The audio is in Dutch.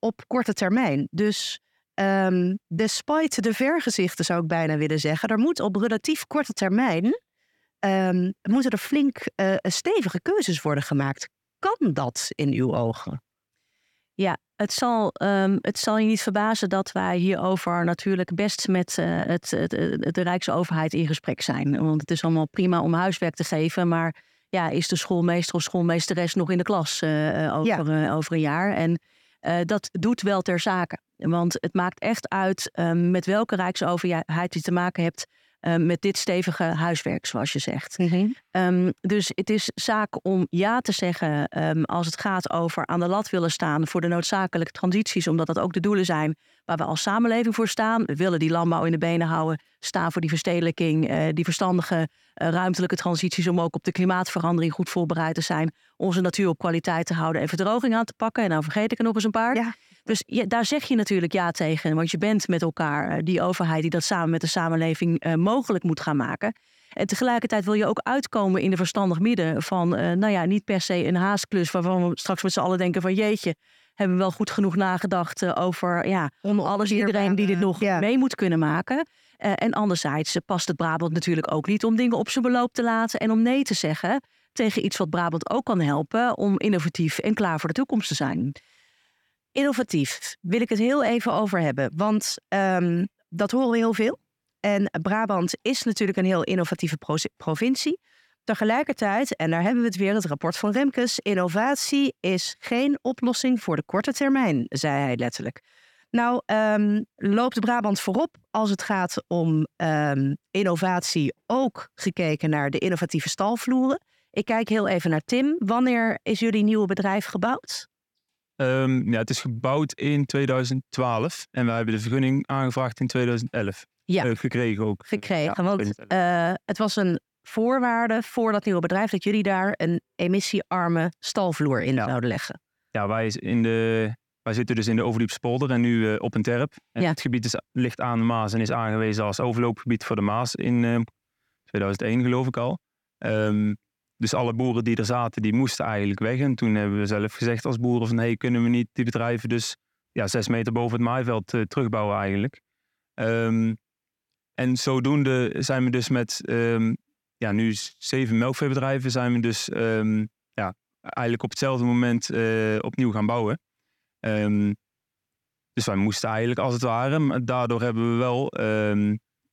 op korte termijn. Dus um, despite de vergezichten zou ik bijna willen zeggen, er moet op relatief korte termijn um, moeten er flink uh, stevige keuzes worden gemaakt. Kan dat in uw ogen? Ja, het zal, um, het zal je niet verbazen dat wij hierover natuurlijk best met de uh, het, het, het, het Rijksoverheid in gesprek zijn. Want het is allemaal prima om huiswerk te geven, maar. Ja, is de schoolmeester of schoolmeesteres nog in de klas uh, over, ja. uh, over een jaar? En uh, dat doet wel ter zake. Want het maakt echt uit uh, met welke rijksoverheid je te maken hebt met dit stevige huiswerk, zoals je zegt. Mm-hmm. Um, dus het is zaak om ja te zeggen um, als het gaat over aan de lat willen staan... voor de noodzakelijke transities, omdat dat ook de doelen zijn... waar we als samenleving voor staan. We willen die landbouw in de benen houden, staan voor die verstedelijking... Uh, die verstandige uh, ruimtelijke transities... om ook op de klimaatverandering goed voorbereid te zijn... onze natuur op kwaliteit te houden en verdroging aan te pakken. En dan nou vergeet ik er nog eens een paar. Ja. Dus je, daar zeg je natuurlijk ja tegen, want je bent met elkaar die overheid die dat samen met de samenleving uh, mogelijk moet gaan maken. En tegelijkertijd wil je ook uitkomen in de verstandig midden van, uh, nou ja, niet per se een haasklus waarvan we straks met z'n allen denken van jeetje, hebben we wel goed genoeg nagedacht over ja, om alles, Japanen. iedereen die dit nog ja. mee moet kunnen maken. Uh, en anderzijds uh, past het Brabant natuurlijk ook niet om dingen op zijn beloop te laten en om nee te zeggen tegen iets wat Brabant ook kan helpen om innovatief en klaar voor de toekomst te zijn. Innovatief, wil ik het heel even over hebben. Want um, dat horen we heel veel. En Brabant is natuurlijk een heel innovatieve pro- provincie. Tegelijkertijd, en daar hebben we het weer: het rapport van Remkes. Innovatie is geen oplossing voor de korte termijn, zei hij letterlijk. Nou, um, loopt Brabant voorop als het gaat om um, innovatie ook gekeken naar de innovatieve stalvloeren? Ik kijk heel even naar Tim. Wanneer is jullie nieuwe bedrijf gebouwd? Um, ja, het is gebouwd in 2012 en wij hebben de vergunning aangevraagd in 2011, ja. uh, gekregen ook. gekregen, ja, want uh, het was een voorwaarde voor dat nieuwe bedrijf dat jullie daar een emissiearme stalvloer in ja. zouden leggen. Ja, wij, in de, wij zitten dus in de spolder en nu uh, op een terp. Ja. Het gebied is, ligt aan de Maas en is aangewezen als overloopgebied voor de Maas in uh, 2001, geloof ik al. Um, dus alle boeren die er zaten die moesten eigenlijk weg en toen hebben we zelf gezegd als boeren van hé hey, kunnen we niet die bedrijven dus ja zes meter boven het maaiveld uh, terugbouwen eigenlijk um, en zodoende zijn we dus met um, ja nu zeven melkveebedrijven zijn we dus um, ja eigenlijk op hetzelfde moment uh, opnieuw gaan bouwen um, dus wij moesten eigenlijk als het ware maar daardoor hebben we wel um,